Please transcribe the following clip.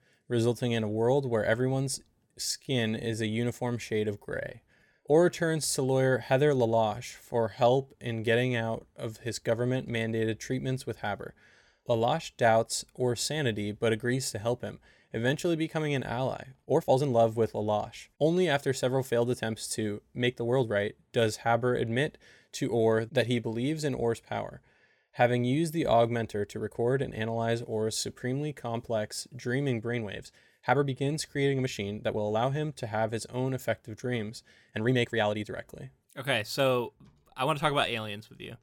Resulting in a world where everyone's skin is a uniform shade of gray. Orr turns to lawyer Heather Laloche for help in getting out of his government mandated treatments with Haber. Laloche doubts Orr's sanity but agrees to help him, eventually becoming an ally. Orr falls in love with Laloche. Only after several failed attempts to make the world right does Haber admit to Orr that he believes in Orr's power. Having used the augmenter to record and analyze Orr's supremely complex dreaming brainwaves, Haber begins creating a machine that will allow him to have his own effective dreams and remake reality directly. Okay, so I want to talk about aliens with you.